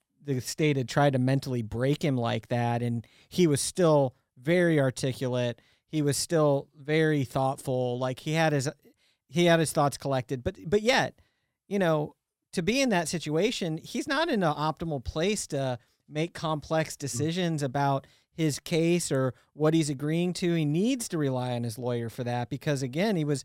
the state had tried to mentally break him like that and he was still very articulate he was still very thoughtful like he had his he had his thoughts collected but but yet you know to be in that situation he's not in an optimal place to make complex decisions about his case or what he's agreeing to he needs to rely on his lawyer for that because again he was